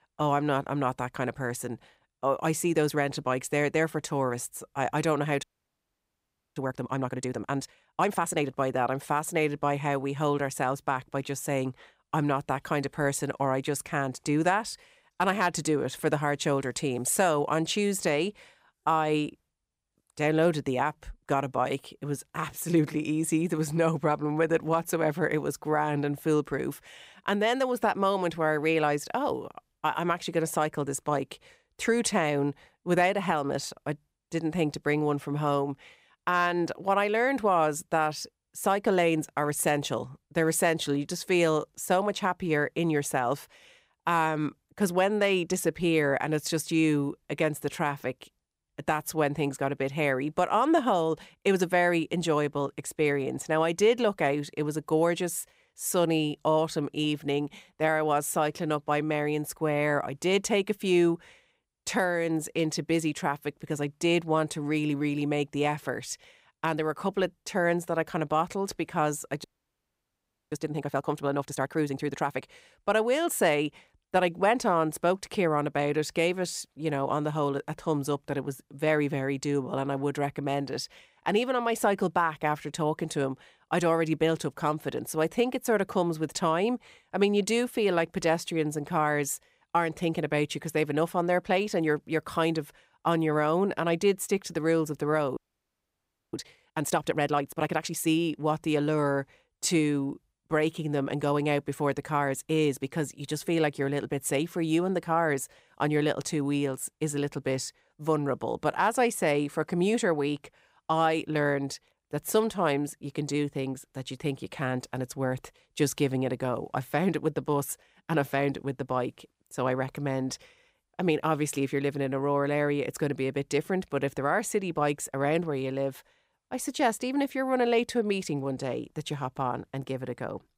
"Oh, I'm not, I'm not that kind of person. Oh, I see those rented bikes; they're they're for tourists. I I don't know how to work them. I'm not going to do them." And I'm fascinated by that. I'm fascinated by how we hold ourselves back by just saying, "I'm not that kind of person," or "I just can't do that." And I had to do it for the hard shoulder team. So on Tuesday, I. Downloaded the app, got a bike. It was absolutely easy. There was no problem with it whatsoever. It was grand and foolproof. And then there was that moment where I realized, oh, I'm actually going to cycle this bike through town without a helmet. I didn't think to bring one from home. And what I learned was that cycle lanes are essential. They're essential. You just feel so much happier in yourself. Because um, when they disappear and it's just you against the traffic, that's when things got a bit hairy, but on the whole, it was a very enjoyable experience. Now, I did look out, it was a gorgeous, sunny autumn evening. There, I was cycling up by Merrion Square. I did take a few turns into busy traffic because I did want to really, really make the effort. And there were a couple of turns that I kind of bottled because I just didn't think I felt comfortable enough to start cruising through the traffic. But I will say, that I went on, spoke to Kieran about it, gave it, you know, on the whole a thumbs up that it was very, very doable and I would recommend it. And even on my cycle back after talking to him, I'd already built up confidence. So I think it sort of comes with time. I mean, you do feel like pedestrians and cars aren't thinking about you because they've enough on their plate and you're you're kind of on your own. And I did stick to the rules of the road and stopped at red lights, but I could actually see what the allure to Breaking them and going out before the cars is because you just feel like you're a little bit safer. You and the cars on your little two wheels is a little bit vulnerable. But as I say, for commuter week, I learned that sometimes you can do things that you think you can't and it's worth just giving it a go. I found it with the bus and I found it with the bike. So I recommend, I mean, obviously, if you're living in a rural area, it's going to be a bit different. But if there are city bikes around where you live, I suggest, even if you're running late to a meeting one day, that you hop on and give it a go